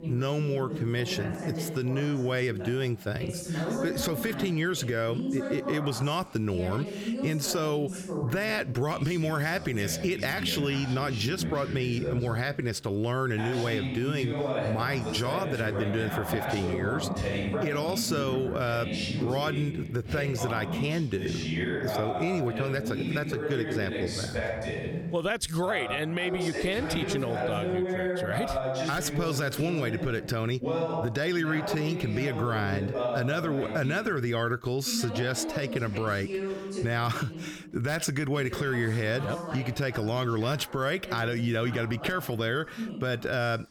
no more commissions. It's the new way of doing things. But so 15 years ago, it, it was not the norm, and so that brought me more happiness. It actually not just brought me more happiness to learn a new way of doing my job that I'd been doing for 15 years. It also uh, broadened the things that I can do. So anyway, Tony, that's a that's a good example of that. Well, that's great, and maybe you can teach an old dog new tricks, right? I suppose that's one way to put it, Tony. The daily routine can be a grind. Another another of the articles suggests taking a break. Now, that's a good way to clear your head. Yep. You could take a longer lunch break. I don't, you know, you got to be careful there, but